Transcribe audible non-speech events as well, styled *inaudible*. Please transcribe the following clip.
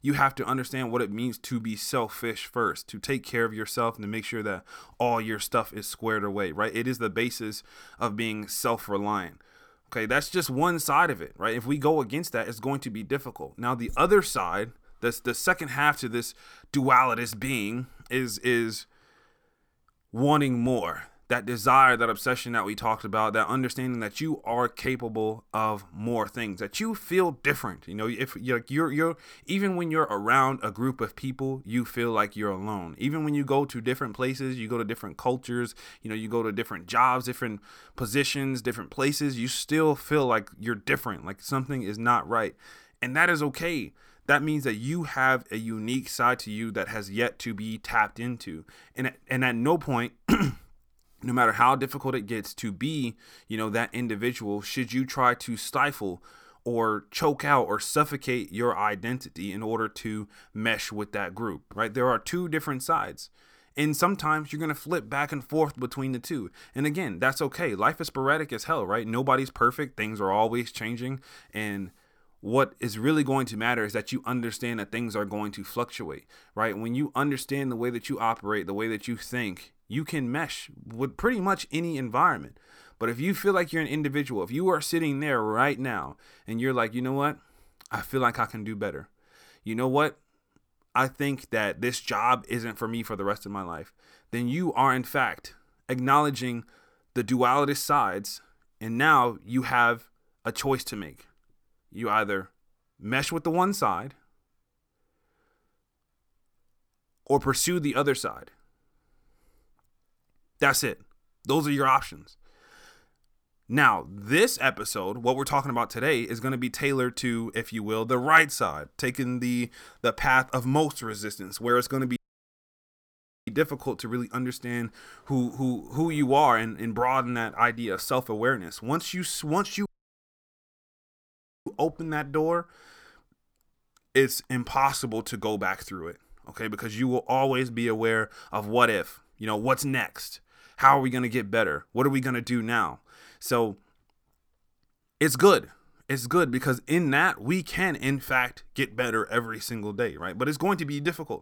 you have to understand what it means to be selfish first, to take care of yourself and to make sure that all your stuff is squared away, right? It is the basis of being self-reliant. Okay, that's just one side of it, right? If we go against that, it's going to be difficult. Now, the other side that's the second half to this duality being is, is wanting more that desire that obsession that we talked about that understanding that you are capable of more things that you feel different you know if you're, you're you're even when you're around a group of people you feel like you're alone even when you go to different places you go to different cultures you know you go to different jobs different positions different places you still feel like you're different like something is not right and that is okay that means that you have a unique side to you that has yet to be tapped into and and at no point *clears throat* no matter how difficult it gets to be, you know, that individual should you try to stifle or choke out or suffocate your identity in order to mesh with that group, right? There are two different sides. And sometimes you're going to flip back and forth between the two. And again, that's okay. Life is sporadic as hell, right? Nobody's perfect. Things are always changing and what is really going to matter is that you understand that things are going to fluctuate right when you understand the way that you operate the way that you think you can mesh with pretty much any environment but if you feel like you're an individual if you are sitting there right now and you're like you know what i feel like i can do better you know what i think that this job isn't for me for the rest of my life then you are in fact acknowledging the duality sides and now you have a choice to make you either mesh with the one side or pursue the other side. That's it; those are your options. Now, this episode, what we're talking about today, is going to be tailored to, if you will, the right side, taking the the path of most resistance, where it's going to be difficult to really understand who who who you are and, and broaden that idea of self awareness. Once you once you open that door. It's impossible to go back through it, okay, because you will always be aware of what if, you know, what's next, how are we going to get better, what are we going to do now. So it's good, it's good because in that we can, in fact, get better every single day, right? But it's going to be